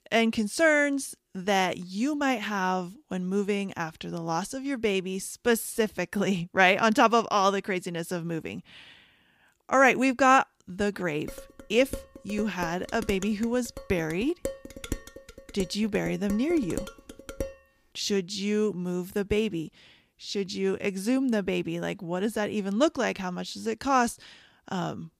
and concerns that you might have when moving after the loss of your baby specifically right on top of all the craziness of moving all right, we've got the grave. If you had a baby who was buried, did you bury them near you? Should you move the baby? Should you exhume the baby? Like, what does that even look like? How much does it cost? Um,